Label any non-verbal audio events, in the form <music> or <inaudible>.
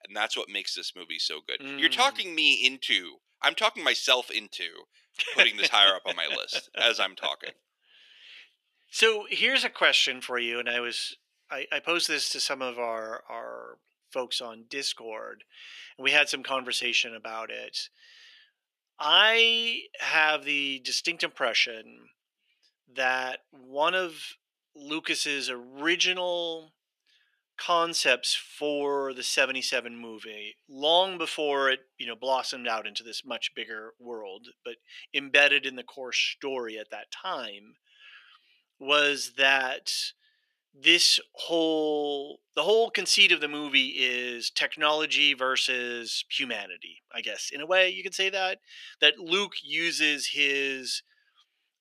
And that's what makes this movie so good. Mm. You're talking me into, I'm talking myself into putting this <laughs> higher up on my list as I'm talking. So here's a question for you. And I was, I, I posed this to some of our, our, Folks on Discord, and we had some conversation about it. I have the distinct impression that one of Lucas's original concepts for the 77 movie, long before it, you know, blossomed out into this much bigger world, but embedded in the core story at that time, was that this whole the whole conceit of the movie is technology versus humanity i guess in a way you could say that that luke uses his uh,